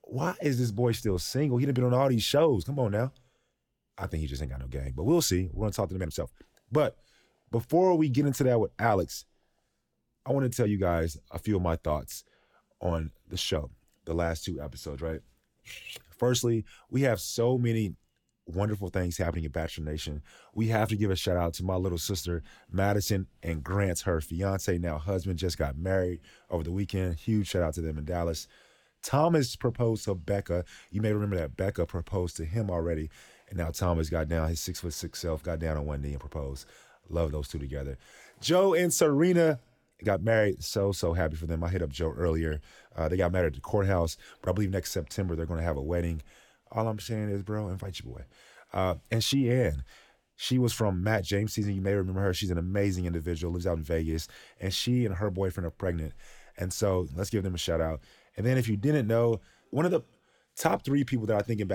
why is this boy still single? He done been on all these shows. Come on now. I think he just ain't got no gang, but we'll see. We're gonna talk to the man himself. But before we get into that with Alex, I wanna tell you guys a few of my thoughts on the show, the last two episodes, right? Firstly, we have so many wonderful things happening in Bachelor Nation. We have to give a shout out to my little sister Madison and Grant's her fiance now husband just got married over the weekend. Huge shout out to them in Dallas. Thomas proposed to Becca. You may remember that Becca proposed to him already, and now Thomas got down his six foot six self got down on one knee and proposed. Love those two together. Joe and Serena. Got married, so so happy for them. I hit up Joe earlier. Uh, they got married at the courthouse, but I believe next September they're going to have a wedding. All I'm saying is, bro, I invite your boy. Uh, and she and she was from Matt James season. You may remember her, she's an amazing individual, lives out in Vegas. And she and her boyfriend are pregnant, and so let's give them a shout out. And then, if you didn't know, one of the top three people that I think in